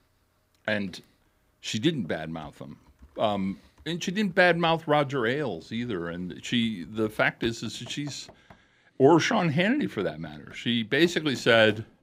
and she didn't badmouth them um, and she didn't badmouth roger ailes either and she the fact is, is that she's or sean hannity for that matter she basically said